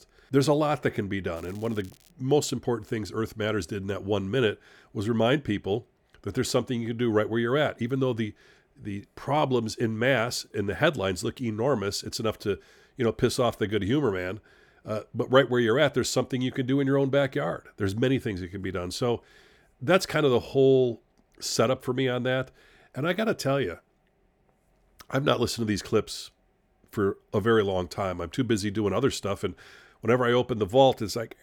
there's a lot that can be done and one of the most important things earth matters did in that one minute was remind people that there's something you can do right where you're at even though the the problems in mass in the headlines look enormous it's enough to you know piss off the good humor man uh, but right where you're at, there's something you can do in your own backyard. There's many things that can be done. So that's kind of the whole setup for me on that. And I gotta tell you, I've not listened to these clips for a very long time. I'm too busy doing other stuff. And whenever I open the vault, it's like,